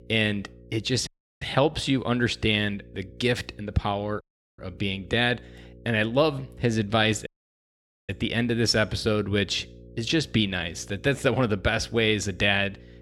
and it just helps you understand the gift and the power of being dad and i love his advice at the end of this episode which is just be nice that that's one of the best ways a dad